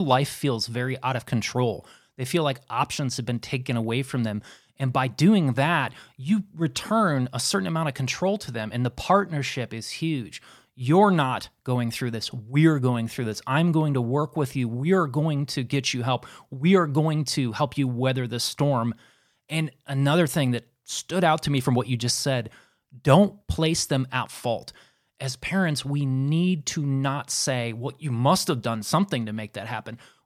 life feels very out of control. They feel like options have been taken away from them. And by doing that, you return a certain amount of control to them. And the partnership is huge. You're not going through this. We're going through this. I'm going to work with you. We are going to get you help. We are going to help you weather the storm. And another thing that stood out to me from what you just said don't place them at fault. As parents, we need to not say, what well, you must have done something to make that happen.